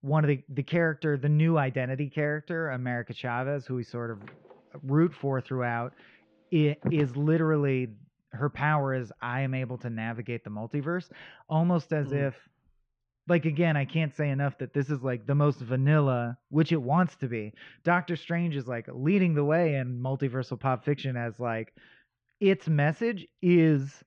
one of the, the character, the new identity character, america chavez, who we sort of root for throughout, it is literally her power is i am able to navigate the multiverse almost as mm. if, like again, I can't say enough that this is like the most vanilla, which it wants to be. Doctor Strange is like leading the way in multiversal pop fiction as like its message is